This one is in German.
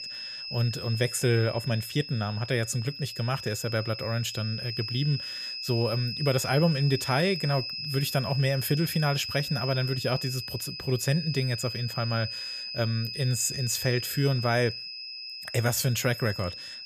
und, und wechsle auf meinen vierten Namen. Hat er ja zum Glück nicht gemacht, er ist ja bei Blood Orange dann äh, geblieben. So ähm, über das Album im Detail, genau, würde ich dann auch mehr im Viertelfinale sprechen, aber dann würde ich auch dieses Pro- Produzentending jetzt auf jeden Fall mal ähm, ins, ins feld führen, weil ey was für ein Track Record.